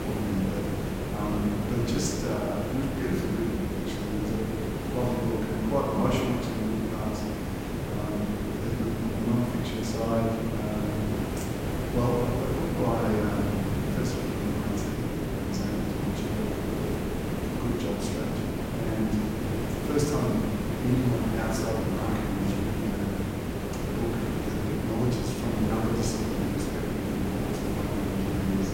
born then, but, um, but it just, uh, and it was beautifully written actually. And it was a, a lovely book and quite emotional actually in many parts. Um, the, on, on the nonfiction side, um, well, a, a book by, um, a professor from MIT, um, Zeynep Ton, she wrote a book called The Good Job Strategy. And it's the first time anyone outside of marketing has written a a book that acknowledges from another disciplinary perspective the importance of frontline employees